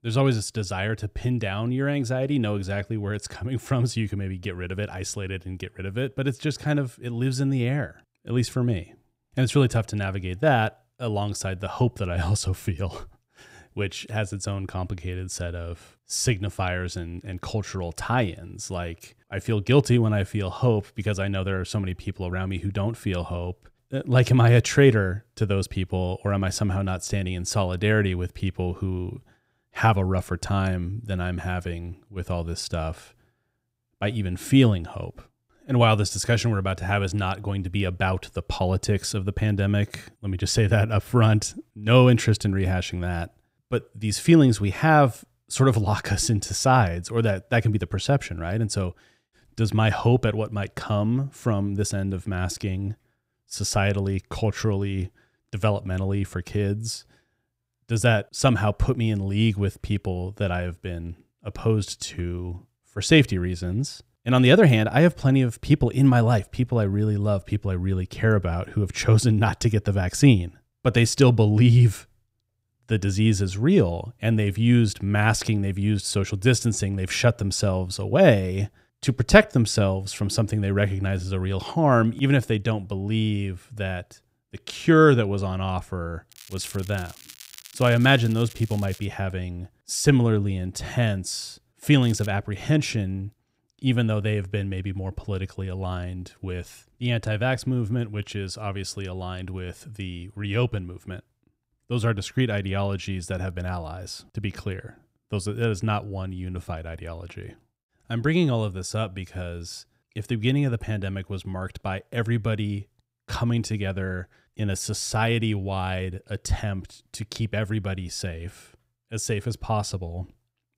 There's always this desire to pin down your anxiety, know exactly where it's coming from so you can maybe get rid of it, isolate it, and get rid of it. But it's just kind of, it lives in the air, at least for me. And it's really tough to navigate that. Alongside the hope that I also feel, which has its own complicated set of signifiers and, and cultural tie ins. Like, I feel guilty when I feel hope because I know there are so many people around me who don't feel hope. Like, am I a traitor to those people or am I somehow not standing in solidarity with people who have a rougher time than I'm having with all this stuff by even feeling hope? And while this discussion we're about to have is not going to be about the politics of the pandemic, let me just say that upfront, no interest in rehashing that. But these feelings we have sort of lock us into sides, or that that can be the perception, right? And so does my hope at what might come from this end of masking societally, culturally, developmentally, for kids? Does that somehow put me in league with people that I have been opposed to for safety reasons? And on the other hand, I have plenty of people in my life, people I really love, people I really care about, who have chosen not to get the vaccine, but they still believe the disease is real. And they've used masking, they've used social distancing, they've shut themselves away to protect themselves from something they recognize as a real harm, even if they don't believe that the cure that was on offer was for them. So I imagine those people might be having similarly intense feelings of apprehension. Even though they have been maybe more politically aligned with the anti vax movement, which is obviously aligned with the reopen movement. Those are discrete ideologies that have been allies, to be clear. those That is not one unified ideology. I'm bringing all of this up because if the beginning of the pandemic was marked by everybody coming together in a society wide attempt to keep everybody safe, as safe as possible,